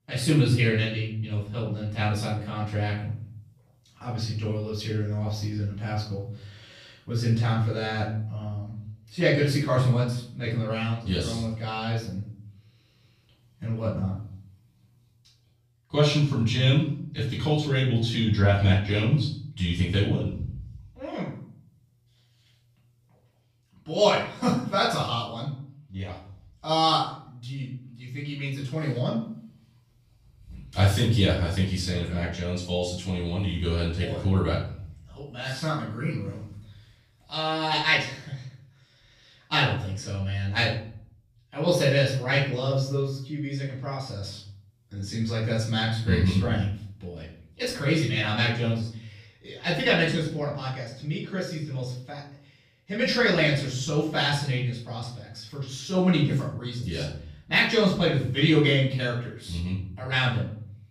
I assume it was here in Indy, you know, with Hilton in town to sign the contract and obviously Doyle lives here during the off season and Pascal was in town for that. Um so yeah, good to see Carson Wentz making the rounds and yes. throwing with guys and and whatnot. Question from Jim: If the Colts were able to draft Mac Jones, do you think they would? Mm. Boy, that's a hot one. Yeah. Uh, do, you, do you think he means at twenty-one? I think yeah. I think he's saying okay. if Mac Jones falls to twenty-one, do you go ahead and take Boy. a quarterback? I hope Mac's not in the green room. Uh, I I don't think so, man. I I will say this: Reich loves those QBs that can process. And it seems like that's Mac's greatest mm-hmm. strength, boy. It's crazy, man, how Mac Jones is. I think I mentioned this before on a podcast. To me, Chris, he's the most – fat. him and Trey Lance are so fascinating as prospects for so many different reasons. Yeah. Mac Jones played with video game characters mm-hmm. around him.